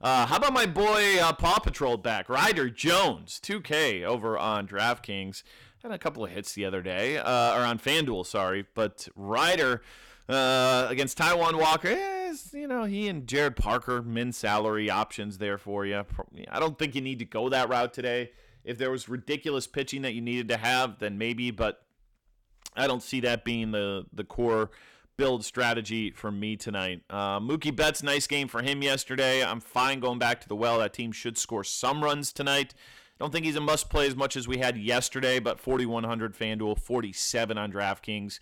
how about my boy uh, Paw Patrol back, Ryder Jones, 2K over on DraftKings, had a couple of hits the other day, uh, or on FanDuel, sorry, but Ryder uh, against Taiwan Walker, eh, you know, he and Jared Parker, men's salary options there for you. I don't think you need to go that route today. If there was ridiculous pitching that you needed to have, then maybe, but. I don't see that being the, the core build strategy for me tonight. Uh, Mookie Betts, nice game for him yesterday. I'm fine going back to the well. That team should score some runs tonight. Don't think he's a must play as much as we had yesterday, but 4100 Fanduel, 47 on DraftKings.